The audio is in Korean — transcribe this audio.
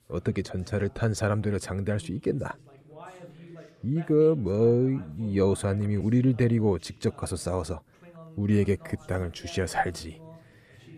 어떻게 전차를 탄 사람들을 장대할수 있겠나. 이거 뭐 여호사님이 우리를 데리고 직접 가서 싸워서 우리에게 그 땅을 주셔야 살지.